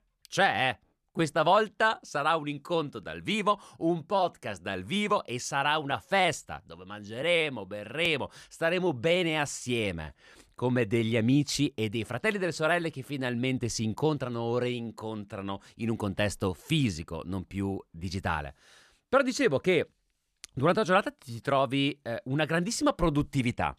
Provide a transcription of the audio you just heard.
c'è. Questa volta sarà un incontro dal vivo, un podcast dal vivo e sarà una festa dove mangeremo, berremo, staremo bene assieme, come degli amici e dei fratelli e delle sorelle che finalmente si incontrano o rincontrano in un contesto fisico, non più digitale. Però dicevo che durante la giornata ti trovi eh, una grandissima produttività.